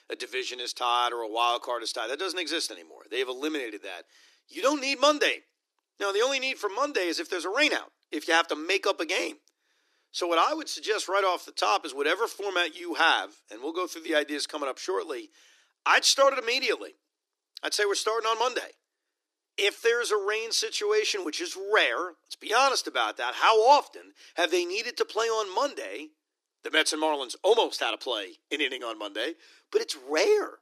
a division is tied or a wild card is tied, that doesn't exist anymore. They have eliminated that. You don't need Monday. Now, the only need for Monday is if there's a rainout, if you have to make up a game. So, what I would suggest right off the top is whatever format you have, and we'll go through the ideas coming up shortly. I'd start it immediately. I'd say we're starting on Monday. If there's a rain situation which is rare, let's be honest about that, how often have they needed to play on Monday? The Mets and Marlins almost had a play in inning on Monday, but it's rare.